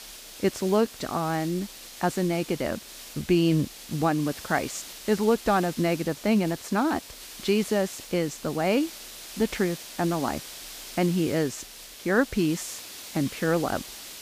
It's looked on as a negative. Being one with Christ is looked on as a negative thing, and it's not. Jesus is the way, the truth, and the life, and he is pure peace and pure love.